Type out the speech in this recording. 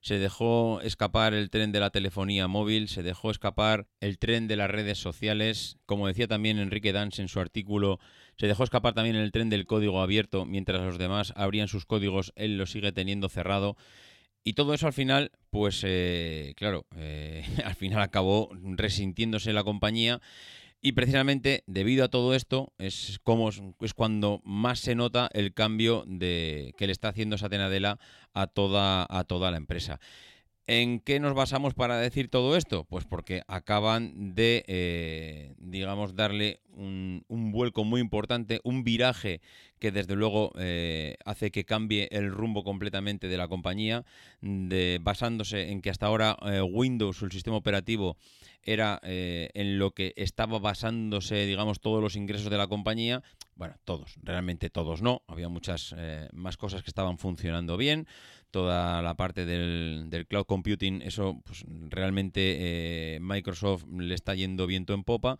se dejó escapar el tren de la telefonía móvil se dejó escapar el tren de las redes sociales como decía también enrique dance en su artículo se dejó escapar también el tren del código abierto mientras los demás abrían sus códigos él lo sigue teniendo cerrado y todo eso al final, pues, eh, claro. Eh, al final acabó resintiéndose la compañía. y precisamente, debido a todo esto, es, como es, es cuando más se nota el cambio de que le está haciendo a toda a toda la empresa. en qué nos basamos para decir todo esto? pues porque acaban de... Eh, digamos darle... Un, un vuelco muy importante, un viraje que, desde luego, eh, hace que cambie el rumbo completamente de la compañía, de, basándose en que hasta ahora eh, Windows, el sistema operativo, era eh, en lo que estaba basándose, digamos, todos los ingresos de la compañía. Bueno, todos, realmente todos no había muchas eh, más cosas que estaban funcionando bien. Toda la parte del, del cloud computing, eso pues, realmente eh, Microsoft le está yendo viento en popa,